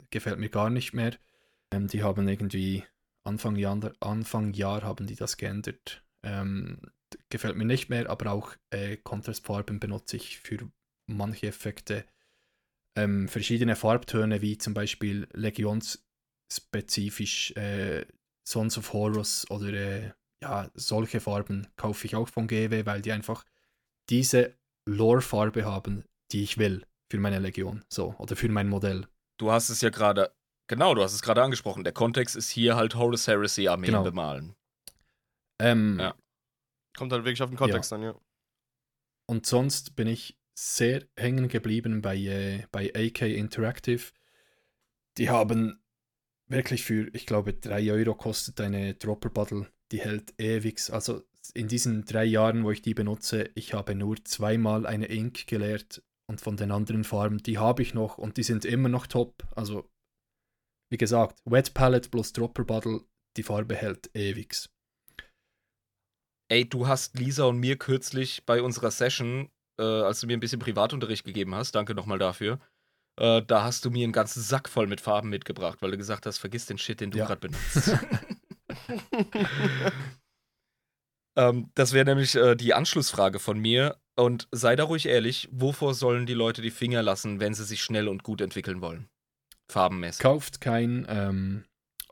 gefällt mir gar nicht mehr. Ähm, die haben irgendwie Anfang Jahr, Anfang Jahr haben die das geändert. Ähm, gefällt mir nicht mehr, aber auch äh, Contrastfarben benutze ich für manche Effekte. Ähm, verschiedene Farbtöne wie zum Beispiel Legions-spezifisch äh, Sons of Horus oder äh, ja, solche Farben kaufe ich auch von GW, weil die einfach diese Lore-Farbe haben, die ich will, für meine Legion, so, oder für mein Modell. Du hast es ja gerade, genau, du hast es gerade angesprochen, der Kontext ist hier halt Horus Heresy Armeen genau. bemalen. Ähm, ja. Kommt dann halt wirklich auf den Kontext ja. an, ja. Und sonst bin ich sehr hängen geblieben bei, äh, bei AK Interactive. Die haben wirklich für, ich glaube, 3 Euro kostet eine Dropper-Bottle die hält ewigs. Also in diesen drei Jahren, wo ich die benutze, ich habe nur zweimal eine Ink geleert. Und von den anderen Farben, die habe ich noch und die sind immer noch top. Also wie gesagt, Wet Palette plus Dropper Bottle, die Farbe hält ewigs. Ey, du hast Lisa und mir kürzlich bei unserer Session, äh, als du mir ein bisschen Privatunterricht gegeben hast, danke nochmal dafür, äh, da hast du mir einen ganzen Sack voll mit Farben mitgebracht, weil du gesagt hast, vergiss den Shit, den du ja. gerade benutzt. ähm, das wäre nämlich äh, die Anschlussfrage von mir. Und sei da ruhig ehrlich, wovor sollen die Leute die Finger lassen, wenn sie sich schnell und gut entwickeln wollen? Farbenmäßig. Kauft kein ähm,